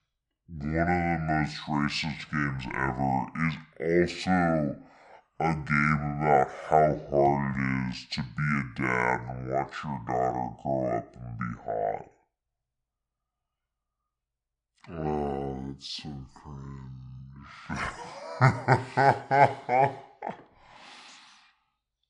one of the most racist games ever, is also a game about how hard it is to be a dad and watch your daughter grow up and be hot. Oh, that's so cringe.